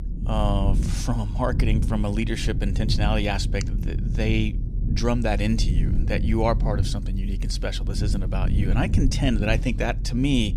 uh, from a marketing, from a leadership intentionality aspect, th- they drum that into you that you are part of something unique and special. This isn't about you. And I contend that I think that to me